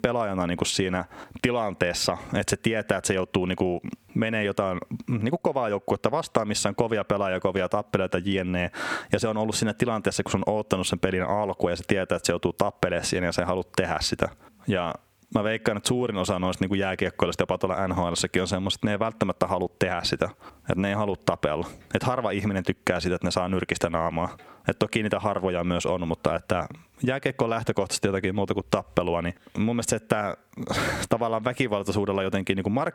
pelaajana niin siinä tilanteessa, että se tietää, että se joutuu niin menee jotain niin kovaa joukkuetta vastaan, missä on kovia pelaajia, kovia tappeleita jne. Ja se on ollut siinä tilanteessa, kun se on ottanut sen pelin alkua ja se tietää, että se joutuu tappelemaan siinä, ja se ei halua tehdä sitä. Ja mä veikkaan, että suurin osa noista niin jääkiekkoilista jopa tuolla NHL:ssäkin on semmoista, että ne ei välttämättä halua tehdä sitä. Että ne ei halua tapella. Että harva ihminen tykkää sitä, että ne saa nyrkistä naamaa. Et toki niitä harvoja myös on, mutta että jääkeikko on lähtökohtaisesti jotakin muuta kuin tappelua, niin mun mielestä se, että tavallaan väkivaltaisuudella jotenkin niin kuin